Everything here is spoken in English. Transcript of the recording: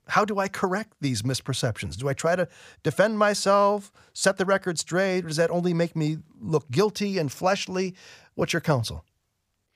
How do I correct these misperceptions? Do I try to defend myself, set the record straight, or does that only make me look guilty and fleshly? What's your counsel?